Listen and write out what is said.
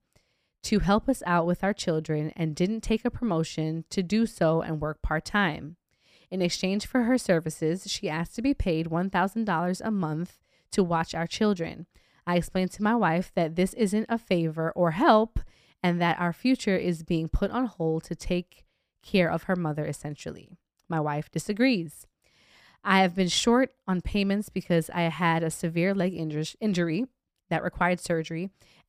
to help us out with our children and didn't take a promotion to do so and work part time. In exchange for her services, she asked to be paid $1,000 a month to watch our children. I explained to my wife that this isn't a favor or help and that our future is being put on hold to take care of her mother essentially. My wife disagrees. I have been short on payments because I had a severe leg injury that required surgery